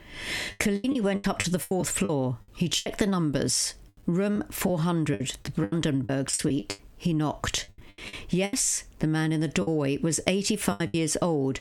collini went up to the fourth floor he checked the numbers room four hundred the brandenburg suite he knocked yes the man in the doorway was eighty five years old